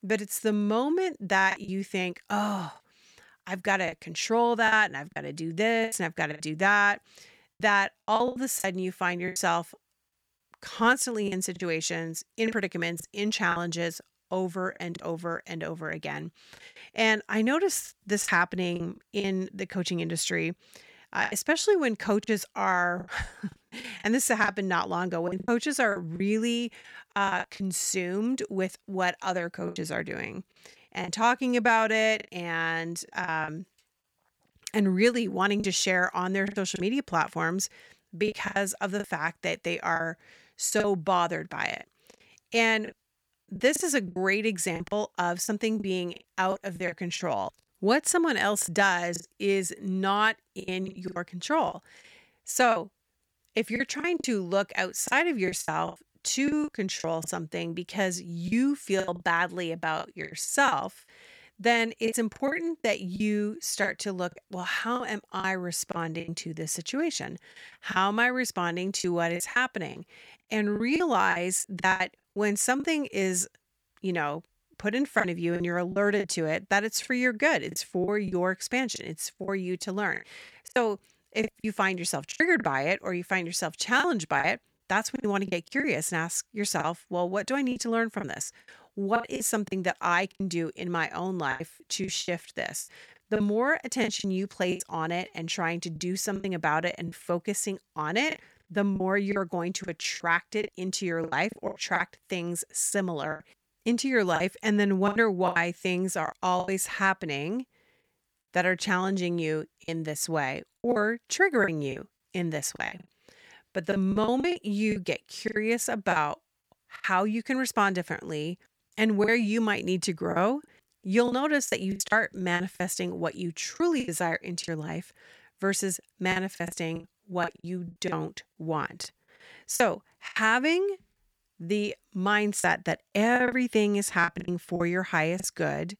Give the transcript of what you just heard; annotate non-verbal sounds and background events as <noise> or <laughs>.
But it's the moment that you think, "Oh, I've got to control that and I've got to do this and I've got to do that." That all of a sudden you find yourself constantly in situations, in predicaments, in challenges over and over and over again. And I noticed this happening in the coaching industry, uh, especially when coaches are, <laughs> and this happened not long ago, when coaches are really uh, consumed with what other coaches are doing and talking about it and, um, and really wanting to share on their social media platforms because of the fact that they are so bothered by it. And this is a great example of something being out of their control. What someone else does is not in your control. So if you're trying to look outside of yourself to control something because you feel badly about yourself then it's important that you start to look well how am i responding to this situation how am i responding to what is happening and realize that when something is you know put in front of you and you're alerted to it that it's for your good it's for your expansion it's for you to learn so if you find yourself triggered by it or you find yourself challenged by it that's when you want to get curious and ask yourself well what do i need to learn from this what is something that I can do in my own life to shift this? The more attention you place on it and trying to do something about it and focusing on it, the more you're going to attract it into your life or attract things similar into your life and then wonder why things are always happening that are challenging you in this way or triggering you in this way. But the moment you get curious about how you can respond differently, and where you might need to grow, you'll notice that you start manifesting what you truly desire into your life versus manifesting what you don't want. So, having the mindset that everything is happening for your highest good